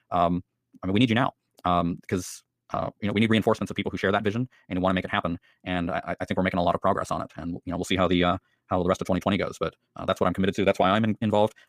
um, mean, we need you now because um, uh, you know we need reinforcements of people who share that vision. And you want to make it happen, and I, I think we're making a lot of progress on it. And you know, we'll see how the uh, how the rest of 2020 goes. But uh, that's what I'm committed to. That's why I'm in, involved.